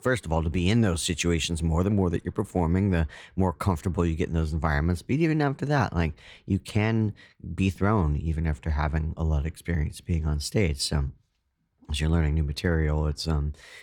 first of all, to be in those situations more, the more that you're performing, the more comfortable you get in those environments. But even after that, like you can be thrown even after having a lot of experience being on stage. So, as you're learning new material it's um,